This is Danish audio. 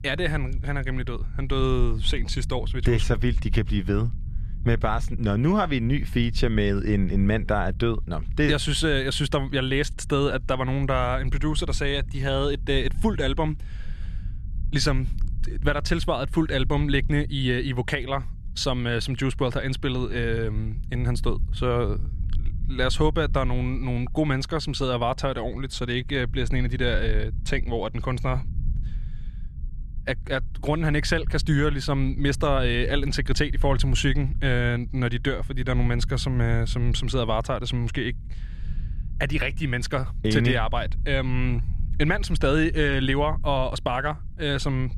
Ja, han, han er rimelig død. Han døde sent sidste år, så Det er så vildt, de kan blive ved. Bare sådan, nu har vi en ny feature med en, en mand, der er død. Nå, det... Jeg synes, jeg, synes der, jeg læste et sted, at der var nogen, der, en producer, der sagde, at de havde et, et fuldt album. Ligesom, hvad der tilsvarede et fuldt album liggende i, i vokaler, som, som Juice WRLD har indspillet, øh, inden han stod. Så lad os håbe, at der er nogle, gode mennesker, som sidder og varetager det ordentligt, så det ikke bliver sådan en af de der øh, ting, hvor den kunstner at, at grunden, at han ikke selv kan styre, ligesom mister øh, al integritet i forhold til musikken, øh, når de dør, fordi der er nogle mennesker, som, øh, som, som sidder og varetager det, som måske ikke er de rigtige mennesker Enig. til det arbejde. Øhm, en mand, som stadig øh, lever og, og sparker, øh, som,